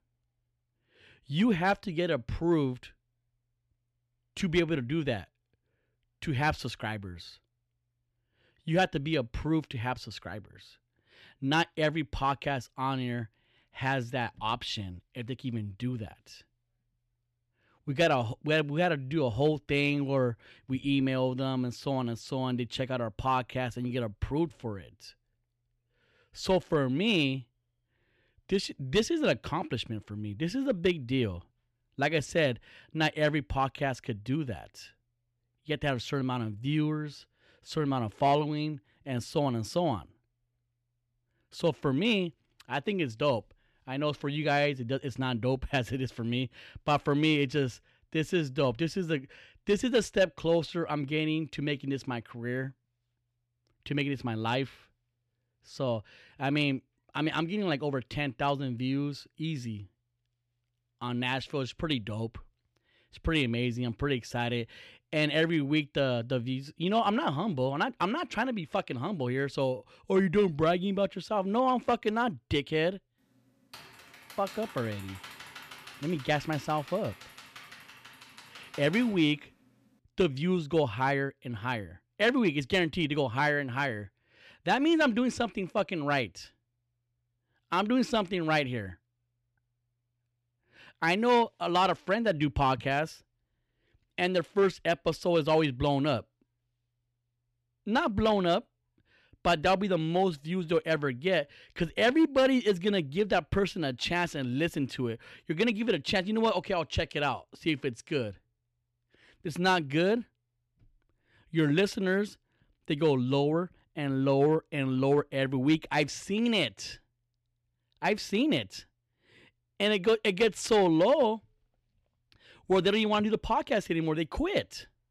You have to get approved to be able to do that. To have subscribers. You have to be approved to have subscribers. Not every podcast on here has that option if they can even do that. We got a we gotta do a whole thing where we email them and so on and so on. They check out our podcast and you get approved for it. So for me. This, this is an accomplishment for me. This is a big deal. Like I said, not every podcast could do that. You have to have a certain amount of viewers, certain amount of following, and so on and so on. So for me, I think it's dope. I know for you guys, it does, It's not dope as it is for me. But for me, it just this is dope. This is a this is a step closer I'm getting to making this my career, to making this my life. So I mean. I mean, I'm getting like over ten thousand views, easy, on Nashville. It's pretty dope. It's pretty amazing. I'm pretty excited. And every week, the, the views. You know, I'm not humble. I'm not. I'm not trying to be fucking humble here. So, are you doing bragging about yourself? No, I'm fucking not, dickhead. Fuck up already. Let me gas myself up. Every week, the views go higher and higher. Every week is guaranteed to go higher and higher. That means I'm doing something fucking right. I'm doing something right here. I know a lot of friends that do podcasts, and their first episode is always blown up. Not blown up, but that'll be the most views they'll ever get. Because everybody is gonna give that person a chance and listen to it. You're gonna give it a chance. You know what? Okay, I'll check it out. See if it's good. If it's not good. Your listeners, they go lower and lower and lower every week. I've seen it. I've seen it. And it go, it gets so low where well, they don't even want to do the podcast anymore. They quit.